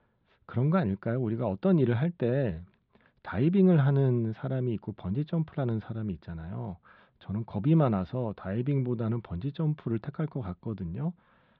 그런 거 아닐까요? 우리가 어떤 일을 할때 다이빙을 하는 사람이 있고 번지점프를 하는 사람이 있잖아요. 저는 겁이 많아서 다이빙보다는 번지점프를 택할 것 같거든요.